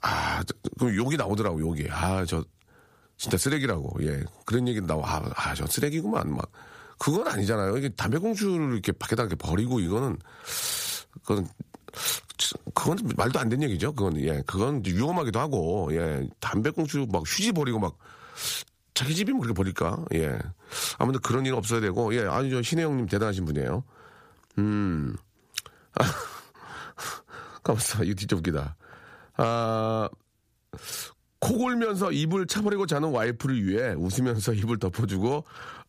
그럼 욕이 나오더라고 요 욕이 아저 진짜 쓰레기라고 예 그런 얘기도 나와 아저 쓰레기구만 막 그건 아니잖아요. 이게 담배꽁초를 이렇게 밖에다 이렇게 버리고 이거는 그. 건 그건 말도 안된 얘기죠. 그건, 예, 그건 위험하기도 하고, 예, 담배꽁초막 휴지 버리고, 막, 자기 집이면 그렇게 버릴까? 예. 아무튼 그런 일 없어야 되고, 예, 아니죠. 신혜영님, 대단하신 분이에요. 음. 깜 까먹었어. 이 뒤쪽 기다. 아, 코 골면서 입을 차버리고 자는 와이프를 위해 웃으면서 입을 덮어주고,